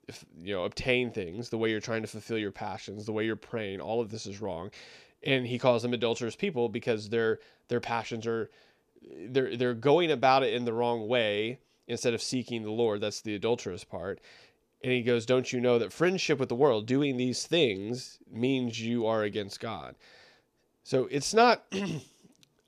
if, you know, obtain things, the way you're trying to fulfill your passions, the way you're praying. All of this is wrong, and he calls them adulterous people because their their passions are they're they're going about it in the wrong way instead of seeking the Lord. That's the adulterous part. And he goes, Don't you know that friendship with the world, doing these things, means you are against God? So it's not,